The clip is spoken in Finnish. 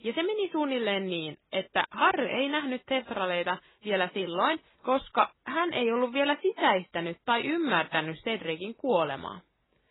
Ja se meni suunnilleen niin, että Harry ei nähnyt testraleita vielä silloin, koska hän ei ollut vielä sisäistänyt tai ymmärtänyt Cedricin kuolemaa.